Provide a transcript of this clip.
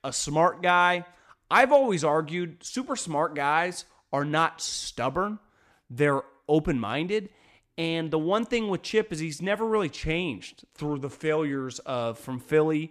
a smart guy? I've always argued super smart guys are not stubborn, they're open minded. And the one thing with Chip is he's never really changed through the failures of from Philly